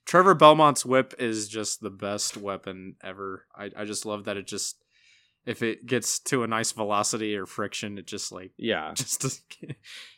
Trevor Belmont's whip is just the best weapon ever. I, I just love that it just, if it gets to a nice velocity or friction, it just like yeah, just